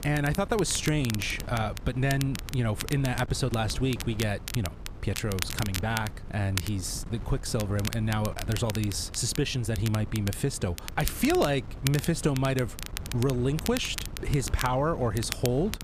and i thought that was strange uh, but then you know in that episode last week we get you know pietro's coming back and he's the quicksilver and, and now there's all these suspicions that he might be mephisto i feel like mephisto might have relinquished his power or his hold